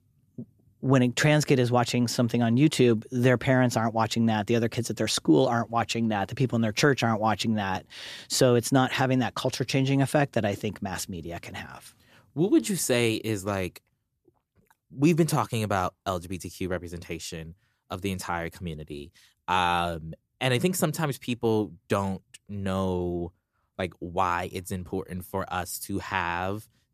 when a trans kid is watching something on youtube their parents aren't watching that the other kids at their school aren't watching that the people in their church aren't watching that so it's not having that culture changing effect that i think mass media can have what would you say is like we've been talking about lgbtq representation of the entire community um, and i think sometimes people don't know like why it's important for us to have